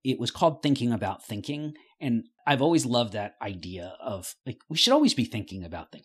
it was called Thinking About Thinking, and I've always loved that idea of like we should always be thinking about